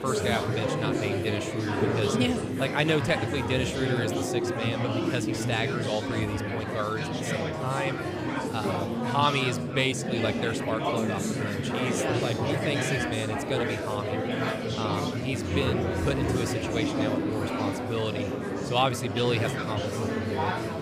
first guy off the bench, not named Dennis Schroeder, because yeah. like I know technically Dennis Schroeder is the sixth man, but because he staggers all three of these point guards at the same time. Uh, Hami is basically like their spark plug off the bench. He's yeah. like when you think six man, it's going to be Hami. Um, he's been put into a situation now with more responsibility. So obviously Billy has the confidence that he can do it.